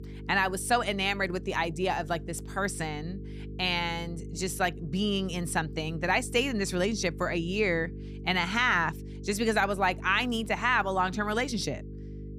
And I was so enamored with the idea of like this person and just like being in something that I stayed in this relationship for a year and a half just because I was like, I need to have a long term relationship.